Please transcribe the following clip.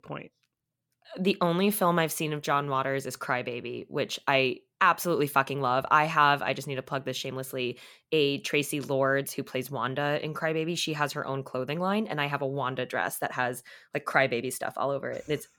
point. The only film I've seen of John Waters is Crybaby, which I. Absolutely, fucking love. I have. I just need to plug this shamelessly. A Tracy Lords who plays Wanda in Crybaby. She has her own clothing line, and I have a Wanda dress that has like Crybaby stuff all over it. It's